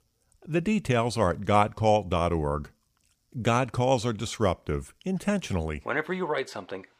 the details are at GodCall.org. god calls are disruptive intentionally whenever you write something